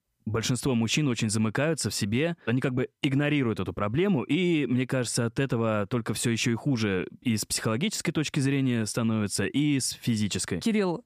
Большинство мужчин очень замыкаются в себе, они как бы игнорируют эту проблему, и, мне кажется, от этого только все еще и хуже и с психологической точки зрения становится, и с физической. Кирилл,